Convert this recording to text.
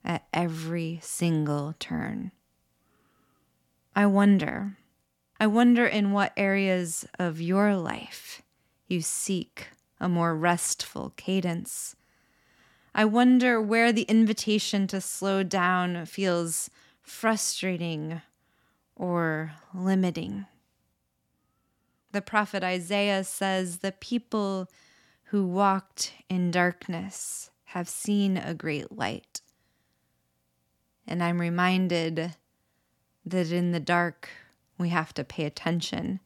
at every single turn. I wonder, I wonder in what areas of your life you seek a more restful cadence. I wonder where the invitation to slow down feels frustrating or limiting. The prophet Isaiah says, The people who walked in darkness have seen a great light. And I'm reminded. That in the dark, we have to pay attention